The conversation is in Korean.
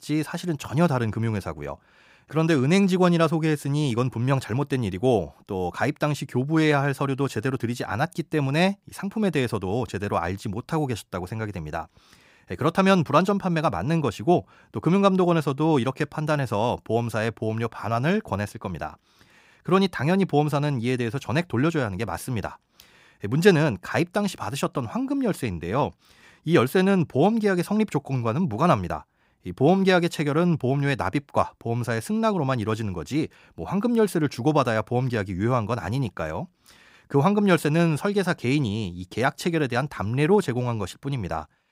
사실은 전혀 다른 금융회사고요. 그런데 은행 직원이라 소개했으니 이건 분명 잘못된 일이고 또 가입 당시 교부해야 할 서류도 제대로 드리지 않았기 때문에 상품에 대해서도 제대로 알지 못하고 계셨다고 생각이 됩니다. 그렇다면 불안전 판매가 맞는 것이고 또 금융감독원에서도 이렇게 판단해서 보험사의 보험료 반환을 권했을 겁니다. 그러니 당연히 보험사는 이에 대해서 전액 돌려줘야 하는 게 맞습니다. 문제는 가입 당시 받으셨던 황금열쇠인데요. 이 열쇠는 보험계약의 성립 조건과는 무관합니다. 보험계약의 체결은 보험료의 납입과 보험사의 승낙으로만 이루어지는 거지, 뭐 황금 열쇠를 주고받아야 보험계약이 유효한 건 아니니까요. 그 황금 열쇠는 설계사 개인이 이 계약 체결에 대한 담례로 제공한 것일 뿐입니다.